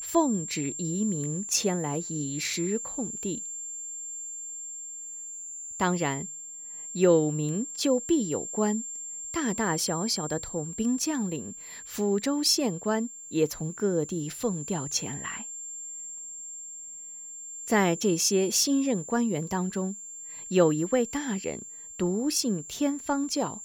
奉旨移民迁来以食空地。当然，有名就必有官，大大小小的统兵将领、抚州县官也从各地奉调前来。在这些新任官员当中，有一位大人独信天方教